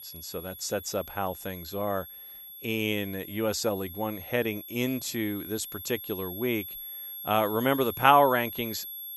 And so that sets up how things are in USL League One heading into this particular week. Uh, remember the power rankings